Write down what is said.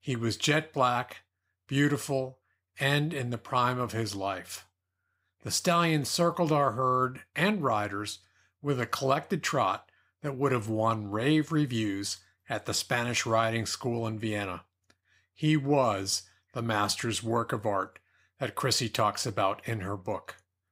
He was jet black, beautiful, and in the prime of his life. The stallion circled our herd and riders with a collected trot that would have won rave reviews at the Spanish Riding School in Vienna. He was the master's work of art that Chrissy talks about in her book.